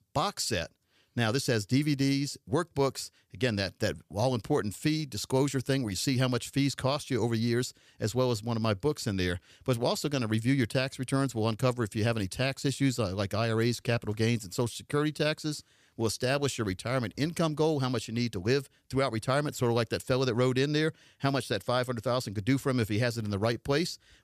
box set now this has DVDs, workbooks. Again, that that all important fee disclosure thing, where you see how much fees cost you over years, as well as one of my books in there. But we're also going to review your tax returns. We'll uncover if you have any tax issues like IRAs, capital gains, and Social Security taxes we'll establish your retirement income goal how much you need to live throughout retirement sort of like that fellow that rode in there how much that 500,000 could do for him if he has it in the right place